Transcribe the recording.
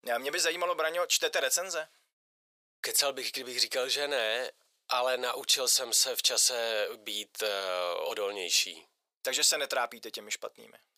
no. mě by zajímalo, Braňo, čtete recenze? Kecel bych, kdybych říkal, že ne, ale naučil jsem se v čase být uh, odolnější. Takže se netrápíte těmi špatnými?